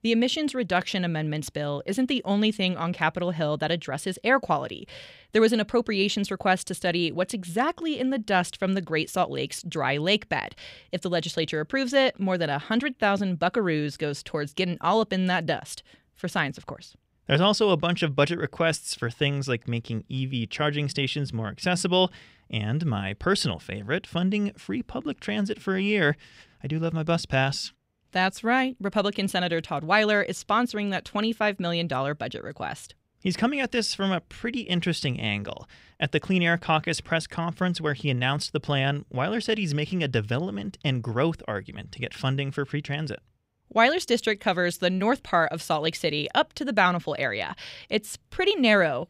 the emissions reduction amendments bill isn't the only thing on capitol hill that addresses air quality there was an appropriations request to study what's exactly in the dust from the great salt lakes dry lake bed if the legislature approves it more than a hundred thousand buckaroos goes towards getting all up in that dust for science of course there's also a bunch of budget requests for things like making EV charging stations more accessible, and my personal favorite, funding free public transit for a year. I do love my bus pass. That's right. Republican Senator Todd Weiler is sponsoring that $25 million budget request. He's coming at this from a pretty interesting angle. At the Clean Air Caucus press conference where he announced the plan, Weiler said he's making a development and growth argument to get funding for free transit. Weiler's district covers the north part of Salt Lake City up to the Bountiful area. It's pretty narrow,